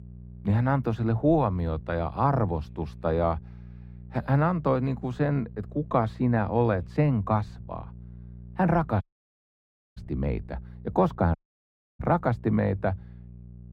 Niin hän antoi sille huomiota ja arvostusta ja h- hän antoi niinku sen, että kuka sinä olet, sen kasvaa. Hän rakasti meitä ja koska hän rakasti meitä